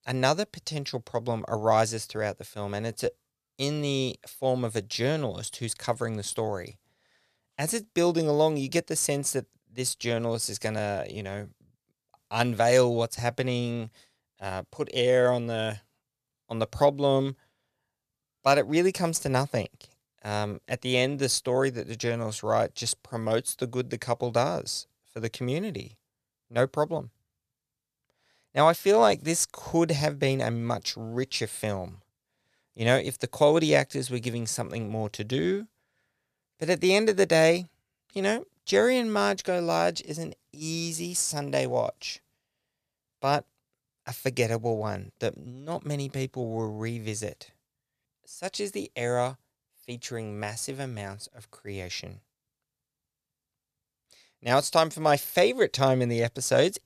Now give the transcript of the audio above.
another potential problem arises throughout the film, and it's in the form of a journalist who's covering the story. As it's building along, you get the sense that this journalist is gonna, you know, unveil what's happening, uh, put air on the. On the problem but it really comes to nothing um, at the end the story that the journalists write just promotes the good the couple does for the community no problem now i feel like this could have been a much richer film you know if the quality actors were giving something more to do but at the end of the day you know jerry and marge go large is an easy sunday watch but a forgettable one that not many people will revisit. Such is the era featuring massive amounts of creation. Now it's time for my favorite time in the episodes.